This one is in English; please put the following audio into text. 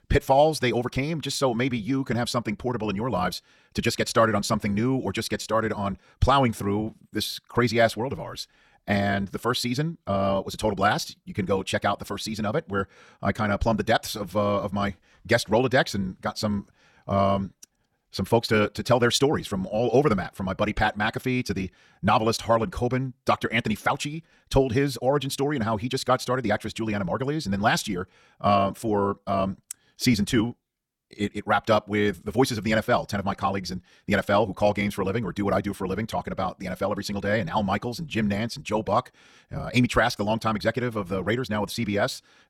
pitfalls they overcame, just so maybe you can have something portable in your lives. To just get started on something new, or just get started on plowing through this crazy ass world of ours, and the first season uh, was a total blast. You can go check out the first season of it, where I kind of plumbed the depths of uh, of my guest rolodex and got some um, some folks to to tell their stories from all over the map, from my buddy Pat McAfee to the Novelist Harlan Coben, Dr. Anthony Fauci told his origin story and how he just got started. The actress Juliana Margulies. And then last year uh, for um, season two, it, it wrapped up with the voices of the NFL. 10 of my colleagues in the NFL who call games for a living or do what I do for a living, talking about the NFL every single day, and Al Michaels, and Jim Nance, and Joe Buck. Uh, Amy Trask, the longtime executive of the Raiders, now with CBS,